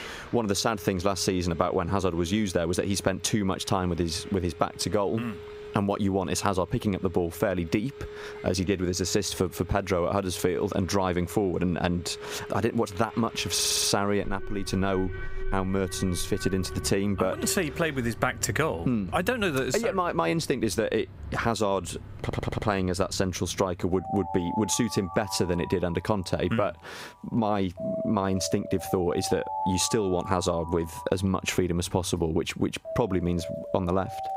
one of the sad things last season about when Hazard was used there was that he spent too much time with his with his back to goal. Mm. And what you want is Hazard picking up the ball fairly deep, as he did with his assist for, for Pedro at Huddersfield and driving forward. And and I didn't watch that much of Sarri at Napoli to know how Merton's fitted into the team but i wouldn't say he played with his back to goal hmm. i don't know that it's uh, so- yeah, my, my instinct is that it hazard playing as that central striker would, would, be, would suit him better than it did under conte hmm. but my, my instinctive thought is that you still want hazard with as much freedom as possible which, which probably means on the left